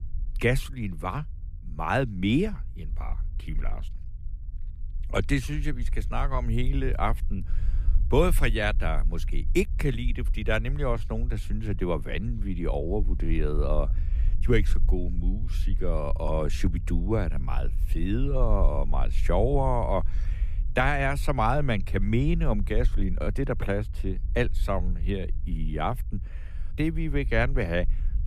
gasolin var meget mere end bare Kim Larsen. Og det synes jeg, vi skal snakke om hele aftenen. Både fra jer, der måske ikke kan lide det, fordi der er nemlig også nogen, der synes, at det var vanvittigt overvurderet og de var ikke så gode musikere, og Shubidua er da meget federe og meget sjovere, og der er så meget, man kan mene om gasolin, og det er der plads til alt sammen her i aften. Det, vi vil gerne vil have,